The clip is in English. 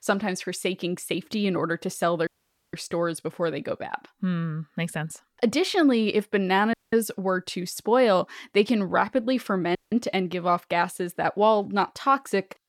sometimes forsaking safety in order to sell their stores before they go bad. Mm, makes sense. Additionally, if bananas were to spoil, they can rapidly ferment and give off gases that, while not toxic,